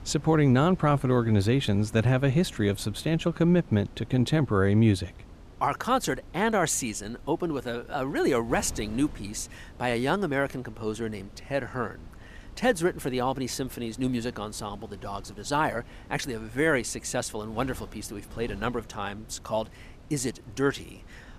supporting nonprofit organizations that have a history of substantial commitment to contemporary music. Our concert and our season opened with a, a really arresting new piece by a young American composer named Ted Hearn. Ted's written for the Albany Symphony's new music ensemble, The Dogs of Desire, actually, a very successful and wonderful piece that we've played a number of times it's called. Is it dirty?